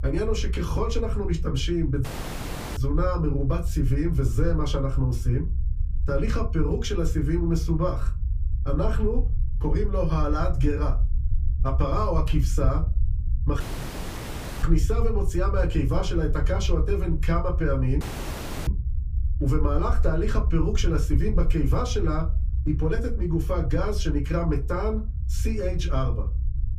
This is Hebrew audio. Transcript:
העניין הוא שככל שאנחנו משתמשים בתזונה מרובת סיבים, וזה מה שאנחנו עושים, תהליך הפירוק של הסיבים הוא מסובך. אנחנו קוראים לו העלאת גרה. הפרה או הכבשה מכניסה ומוציאה מהקיבה שלה את הקש או התבן כמה פעמים, ובמהלך תהליך הפירוק של הסיבים בקיבה שלה, היא פולטת מגופה גז שנקרא מתאן ch 4